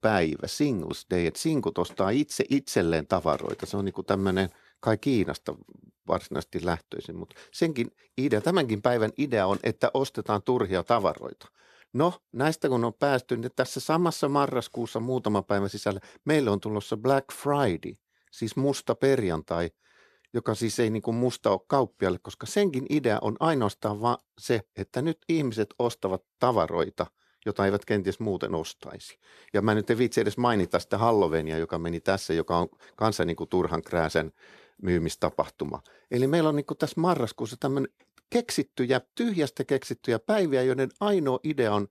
päivä, singles day, että sinkut ostaa itse itselleen tavaroita. Se on niin kuin tämmöinen kai Kiinasta varsinaisesti lähtöisin, mutta senkin idea, tämänkin päivän idea on, että ostetaan turhia tavaroita. No, näistä kun on päästy, niin tässä samassa marraskuussa muutama päivä sisällä meillä on tulossa Black Friday, siis musta perjantai, joka siis ei niin kuin musta ole kauppialle, koska senkin idea on ainoastaan vaan se, että nyt ihmiset ostavat tavaroita, jota eivät kenties muuten ostaisi. Ja mä nyt en viitsi edes mainita sitä Halloweenia, joka meni tässä, joka on kansan niin turhan krääsen myymistapahtuma. Eli meillä on niin kuin tässä marraskuussa tämmöinen keksittyjä, tyhjästä keksittyjä päiviä, joiden ainoa idea on